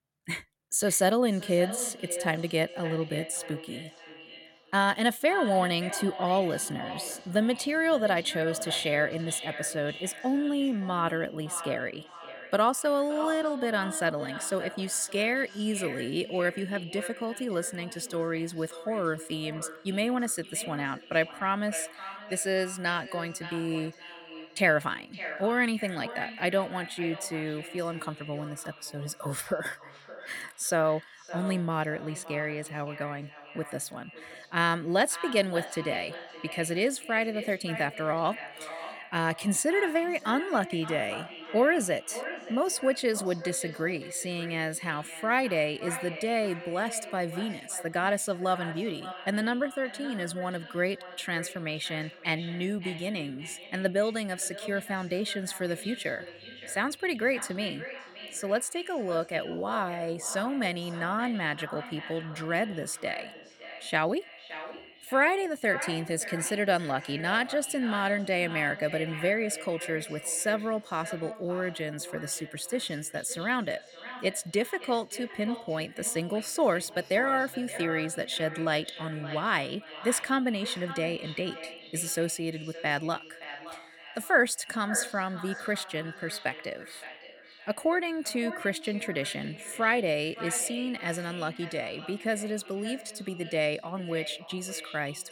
So settle in, kids. It's time to get a little bit spooky. Uh, and a fair warning to all listeners the material that I chose to share in this episode is only moderately scary, but also a little bit unsettling. So, if you scare easily, or if you have difficulty listening to stories with horror themes, you may want to sit this one out. But I promise this is not going to be terrifying or anything like that. I don't want you to feel uncomfortable when this episode is over. so, only moderately scary is how we're going. With this one. Um, Let's begin with today, because it is Friday the 13th after all. Uh, Considered a very unlucky day, or is it? Most witches would disagree, seeing as how Friday is the day blessed by Venus, the goddess of love and beauty, and the number 13 is one of great transformation and new beginnings and the building of secure foundations for the future. Sounds pretty great to me. So let's take a look at why so many non magical people dread this day. Shall we? Friday the 13th is considered unlucky, not just in modern day America, but in various cultures with several possible origins for the superstitions that surround it. It's difficult to pinpoint the single source, but there are a few theories that shed light on why this combination of day and date is associated with bad luck. The first comes from the Christian perspective. According to Christian tradition, Friday is seen as an unlucky day because it is believed to be the day on which Jesus Christ